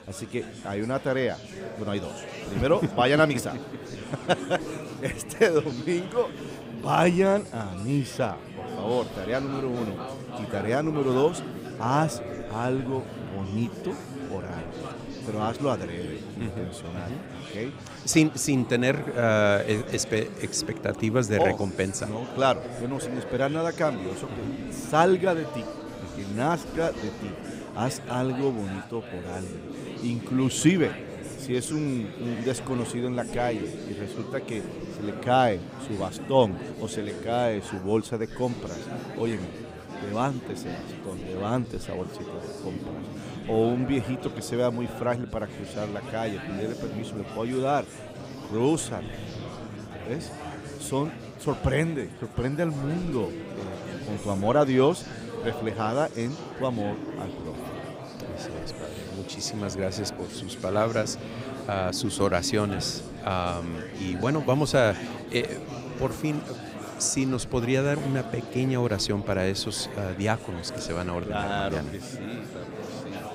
Así que hay una tarea. Bueno, hay dos. Primero, vayan a misa. Este domingo, vayan a misa. Por favor, tarea número uno. Y tarea número dos, haz algo bonito por alguien. Pero hazlo adrede, uh-huh. intencional. Uh-huh. Okay. Sin, sin tener uh, espe- expectativas de oh, recompensa. No, claro. Bueno, sin esperar nada a cambio. Eso que uh-huh. salga de ti. Que nazca de ti. Haz algo bonito por alguien. Inclusive si es un, un desconocido en la calle y resulta que se le cae su bastón o se le cae su bolsa de compras, óyeme, levante ese bastón, levante esa bolsita de compras. O un viejito que se vea muy frágil para cruzar la calle, pídele permiso, le puedo ayudar, cruzalo. ¿Ves? Son, sorprende, sorprende al mundo eh, con, con tu amor a Dios reflejada en tu amor al prójimo. Así es, padre. Muchísimas gracias por sus palabras, uh, sus oraciones um, y bueno, vamos a eh, por fin uh, si nos podría dar una pequeña oración para esos uh, diáconos que se van a ordenar. Claro mañana. que sí, claro que sí.